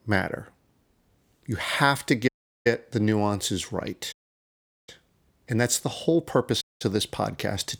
matter. You have to get the nuances right. And that's the whole purpose of this podcast to